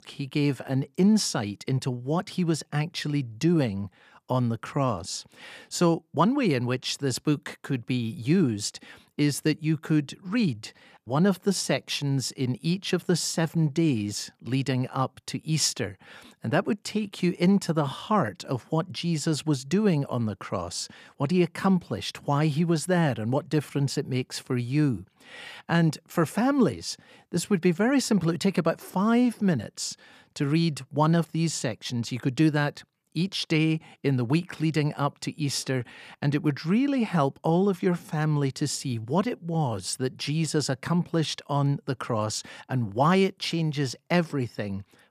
he gave an insight into what he was actually doing. On the cross. So, one way in which this book could be used is that you could read one of the sections in each of the seven days leading up to Easter. And that would take you into the heart of what Jesus was doing on the cross, what he accomplished, why he was there, and what difference it makes for you. And for families, this would be very simple. It would take about five minutes to read one of these sections. You could do that. Each day in the week leading up to Easter, and it would really help all of your family to see what it was that Jesus accomplished on the cross and why it changes everything